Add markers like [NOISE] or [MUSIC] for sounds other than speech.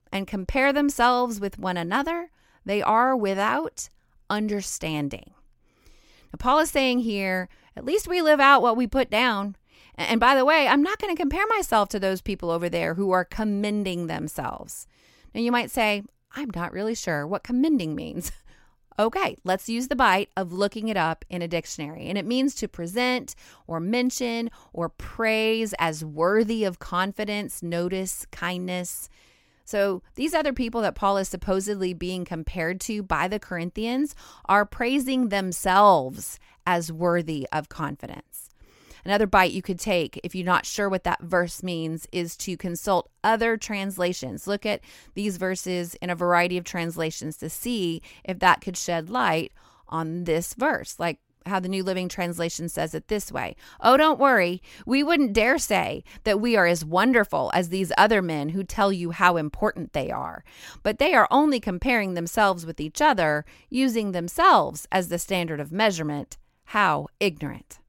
and compare themselves with one another, they are without understanding. Now, Paul is saying here, at least we live out what we put down. And by the way, I'm not going to compare myself to those people over there who are commending themselves. Now, you might say, I'm not really sure what commending means. [LAUGHS] okay, let's use the bite of looking it up in a dictionary. And it means to present or mention or praise as worthy of confidence, notice, kindness. So these other people that Paul is supposedly being compared to by the Corinthians are praising themselves as worthy of confidence. Another bite you could take if you're not sure what that verse means is to consult other translations. Look at these verses in a variety of translations to see if that could shed light on this verse. Like how the New Living Translation says it this way Oh, don't worry. We wouldn't dare say that we are as wonderful as these other men who tell you how important they are, but they are only comparing themselves with each other, using themselves as the standard of measurement. How ignorant.